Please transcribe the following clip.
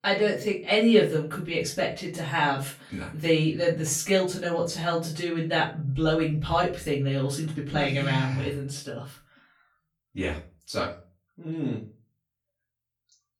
i don't think any of them could be expected to have no. the, the, the skill to know what to hell to do with that blowing pipe thing they all seem to be playing yeah. around with and stuff. yeah, so. Mm. kim joy, one, well done,